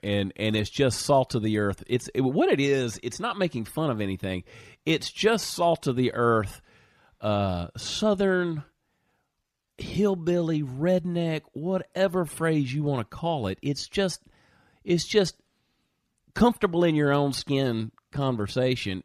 and and it's just salt of the earth. It's it, what it is, it's not making fun of anything. It's just salt of the earth uh southern hillbilly redneck whatever phrase you want to call it. It's just it's just comfortable in your own skin conversation